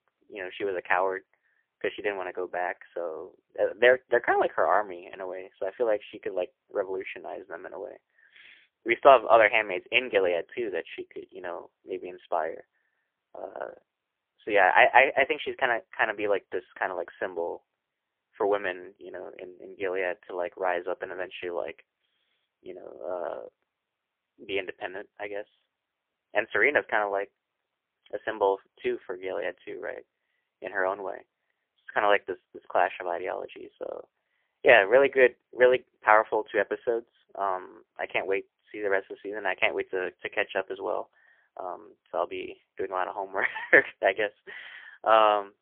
you know she was a coward because she didn't want to go back. So they're they're kind of like her army in a way. So I feel like she could like revolutionize them in a way. We still have other handmaids in Gilead too that she could you know maybe inspire. Uh So yeah, I I, I think she's going to kind of be like this kind of like symbol. For women, you know, in, in Gilead, to like rise up and eventually like, you know, uh, be independent, I guess. And Serena is kind of like a symbol too for Gilead too, right? In her own way, it's kind of like this this clash of ideology. So, yeah, really good, really powerful two episodes. Um, I can't wait to see the rest of the season. I can't wait to, to catch up as well. Um, so I'll be doing a lot of homework, I guess. Um.